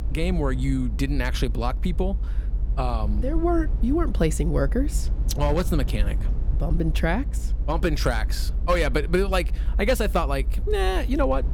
game where you didn't actually block people. Um There weren't—you weren't placing workers. Oh, well, what's the mechanic? Bumping tracks. Bumping tracks. Oh yeah, but but it, like I guess I thought like, nah, you know what?